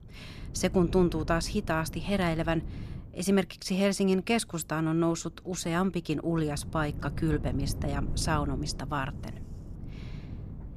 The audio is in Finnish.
Se kun tuntuu taas hitaasti heräilevän, esimerkiksi Helsingin keskustaan on noussut useampikin uljas paikka kylpemistä ja saunomista varten.